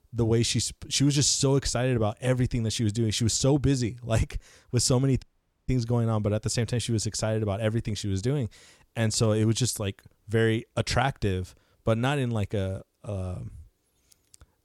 the way she she was just so excited about everything that she was doing she was so busy like with so many things going on but at the same time she was excited about everything she was doing and so it was just like very attractive but not in like a,